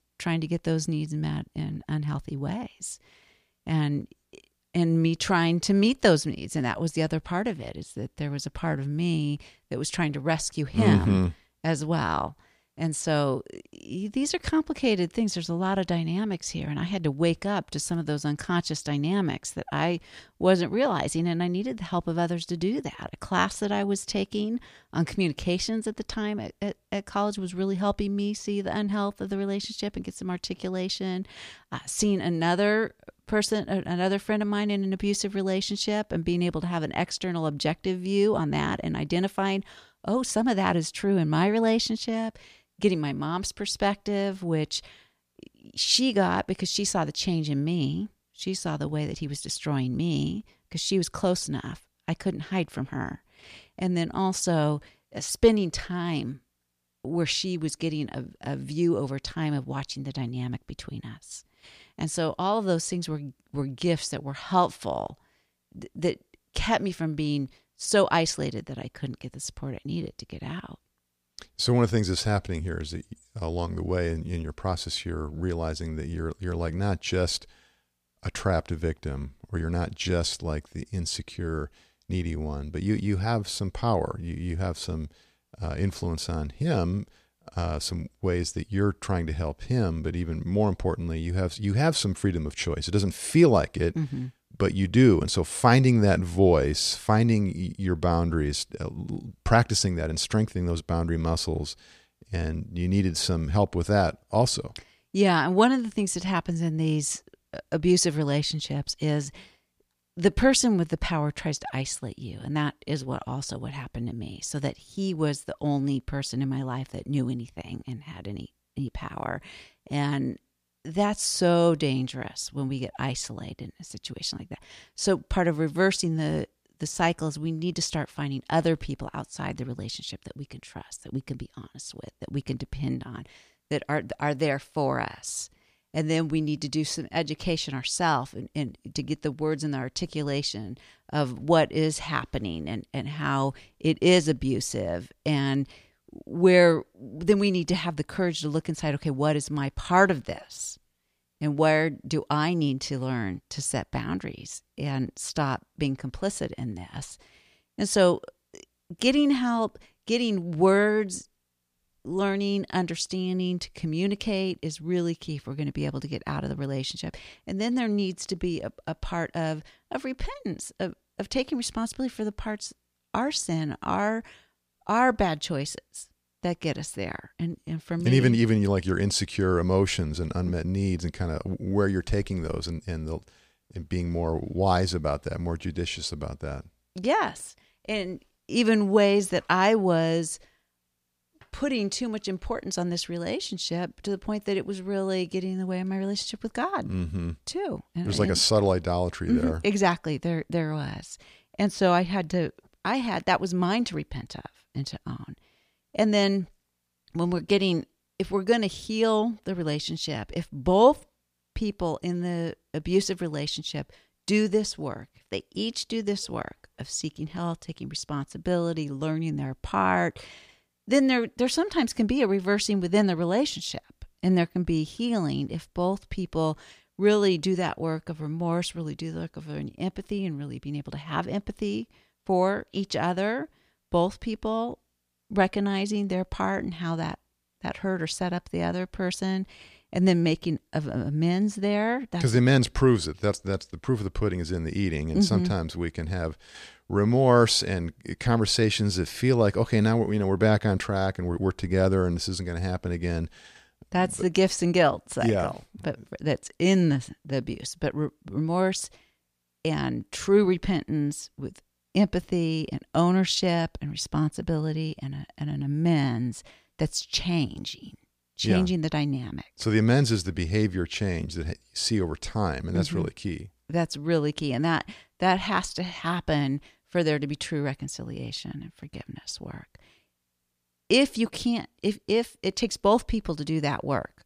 trying to get those needs met in unhealthy ways. and And me trying to meet those needs, and that was the other part of it, is that there was a part of me that was trying to rescue him mm-hmm. as well. And so these are complicated things. There's a lot of dynamics here. And I had to wake up to some of those unconscious dynamics that I wasn't realizing. And I needed the help of others to do that. A class that I was taking on communications at the time at, at, at college was really helping me see the unhealth of the relationship and get some articulation. Uh, seeing another person, a, another friend of mine in an abusive relationship, and being able to have an external objective view on that and identifying, oh, some of that is true in my relationship. Getting my mom's perspective, which she got because she saw the change in me. She saw the way that he was destroying me because she was close enough. I couldn't hide from her. And then also spending time where she was getting a, a view over time of watching the dynamic between us. And so all of those things were, were gifts that were helpful that kept me from being so isolated that I couldn't get the support I needed to get out. So one of the things that's happening here is that along the way in, in your process, you're realizing that you're you're like not just a trapped victim, or you're not just like the insecure, needy one, but you, you have some power, you you have some uh, influence on him, uh, some ways that you're trying to help him, but even more importantly, you have you have some freedom of choice. It doesn't feel like it. Mm-hmm. But you do, and so finding that voice, finding your boundaries, uh, practicing that, and strengthening those boundary muscles, and you needed some help with that, also. Yeah, and one of the things that happens in these abusive relationships is the person with the power tries to isolate you, and that is what also what happened to me. So that he was the only person in my life that knew anything and had any any power, and. That's so dangerous when we get isolated in a situation like that. So part of reversing the the cycle is we need to start finding other people outside the relationship that we can trust, that we can be honest with, that we can depend on, that are are there for us. And then we need to do some education ourselves, and, and to get the words and the articulation of what is happening and and how it is abusive and where then we need to have the courage to look inside, okay, what is my part of this? And where do I need to learn to set boundaries and stop being complicit in this? And so getting help, getting words, learning, understanding to communicate is really key if we're gonna be able to get out of the relationship. And then there needs to be a, a part of of repentance, of of taking responsibility for the parts our sin, our are bad choices that get us there, and, and from and even even like your insecure emotions and unmet needs and kind of where you're taking those and and the, and being more wise about that, more judicious about that. Yes, and even ways that I was putting too much importance on this relationship to the point that it was really getting in the way of my relationship with God mm-hmm. too. There's and, like and, a subtle idolatry mm-hmm. there. Exactly, there there was, and so I had to I had that was mine to repent of. And to own, and then when we're getting, if we're going to heal the relationship, if both people in the abusive relationship do this work, they each do this work of seeking health, taking responsibility, learning their part, then there there sometimes can be a reversing within the relationship, and there can be healing if both people really do that work of remorse, really do the work of empathy, and really being able to have empathy for each other. Both people recognizing their part and how that, that hurt or set up the other person, and then making of amends there because the amends proves it. That's that's the proof of the pudding is in the eating. And mm-hmm. sometimes we can have remorse and conversations that feel like okay, now we're, you know we're back on track and we're, we're together and this isn't going to happen again. That's but, the gifts and guilt cycle, yeah. but that's in the, the abuse. But re- remorse and true repentance with empathy and ownership and responsibility and, a, and an amends that's changing changing yeah. the dynamic so the amends is the behavior change that you see over time and that's mm-hmm. really key that's really key and that that has to happen for there to be true reconciliation and forgiveness work if you can't if if it takes both people to do that work